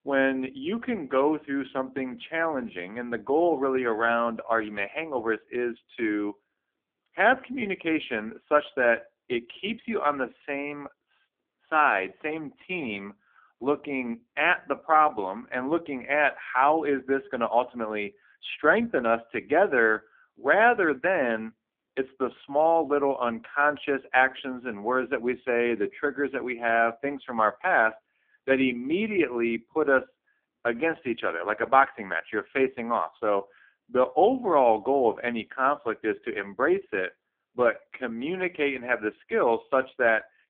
When you can go through something challenging, and the goal really around argument hangovers is to have communication such that it keeps you on the same side same team looking at the problem and looking at how is this going to ultimately strengthen us together rather than it's the small little unconscious actions and words that we say the triggers that we have things from our past that immediately put us against each other like a boxing match you're facing off so the overall goal of any conflict is to embrace it, but communicate and have the skills such that